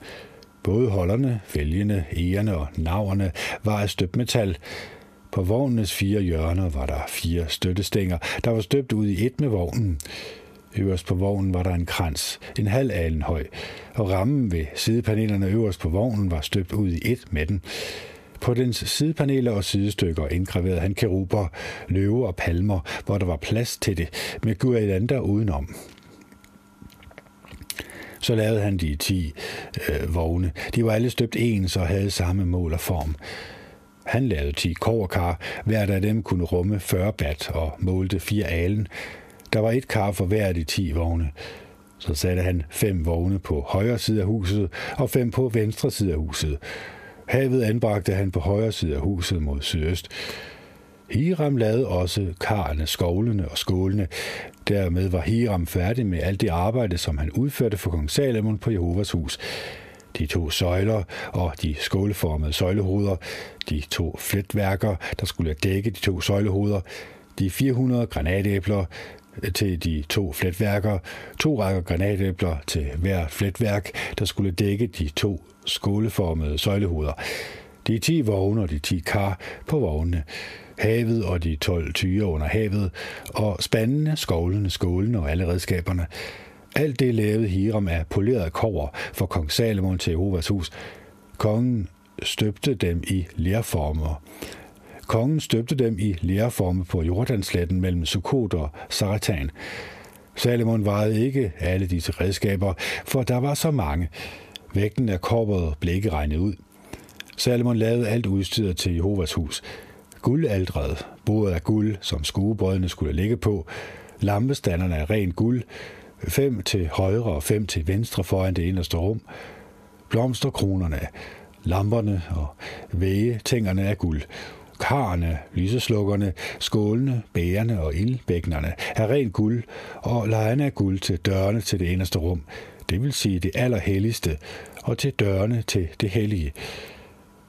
Både holderne, vælgerne, egerne og navrene var af støbt metal. På vognens fire hjørner var der fire støttestænger, der var støbt ud i et med vognen. Øverst på vognen var der en krans, en halv alen høj, og rammen ved sidepanelerne øverst på vognen var støbt ud i et med den. På dens sidepaneler og sidestykker indgraverede han keruber, løve og palmer, hvor der var plads til det, med andet udenom. Så lavede han de i ti vogne. De var alle støbt ens og havde samme mål og form. Han lavede ti kårkar, hver af dem kunne rumme 40 bat og målte fire alen. Der var et kar for hver af de ti vogne. Så satte han fem vogne på højre side af huset og fem på venstre side af huset. Havet anbragte han på højre side af huset mod sydøst. Hiram lavede også karrene, skovlene og skålene. Dermed var Hiram færdig med alt det arbejde, som han udførte for kong Salomon på Jehovas hus de to søjler og de skålformede søjlehoder, de to fletværker, der skulle dække de to søjlehoder, de 400 granatæbler til de to fletværker, to rækker granatæbler til hver fletværk, der skulle dække de to skåleformede søjlehoder, de 10 vogne og de 10 kar på vognene, havet og de 12 tyger under havet, og spandene, skovlene, skålene og alle redskaberne, alt det lavede Hiram af poleret kover for kong Salomon til Jehovas hus. Kongen støbte dem i lærformer. Kongen støbte dem i lærformer på jordansletten mellem Sukkot og Saratan. Salomon vejede ikke alle disse redskaber, for der var så mange. Vægten af kobber blev ikke regnet ud. Salomon lavede alt udstyret til Jehovas hus. Guldaldret, bordet af guld, som skuebrødene skulle ligge på, lampestanderne af rent guld, fem til højre og fem til venstre foran det inderste rum, blomsterkronerne, lamperne og vægetængerne af guld, karne, lyseslukkerne, skålene, bærene og ildbæknerne er rent guld, og lejene af guld til dørene til det inderste rum, det vil sige det allerhelligste, og til dørene til det hellige.